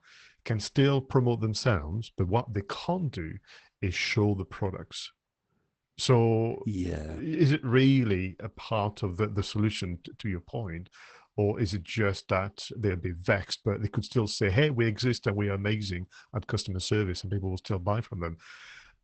can still promote themselves, but what they can't do is show the products. So, yeah. is it really a part of the, the solution t- to your point? Or is it just that they'll be vexed, but they could still say, hey, we exist and we are amazing at customer service and people will still buy from them?